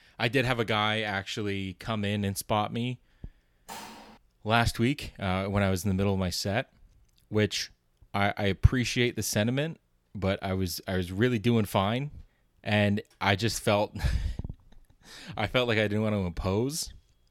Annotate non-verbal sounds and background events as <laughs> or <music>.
i did have a guy actually come in and spot me last week uh, when i was in the middle of my set which i, I appreciate the sentiment but I was I was really doing fine and I just felt <laughs> I felt like I didn't want to impose.